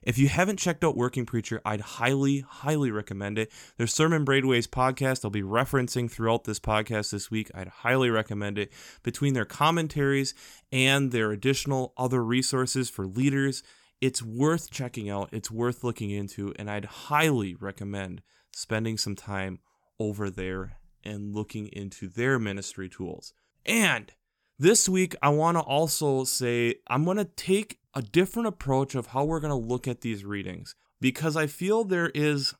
if you haven't checked out working preacher i'd highly highly recommend it Their sermon braidway's podcast i'll be referencing throughout this podcast this week i'd highly recommend it between their commentaries and their additional other resources for leaders it's worth checking out. It's worth looking into. And I'd highly recommend spending some time over there and looking into their ministry tools. And this week, I want to also say I'm going to take a different approach of how we're going to look at these readings because I feel there is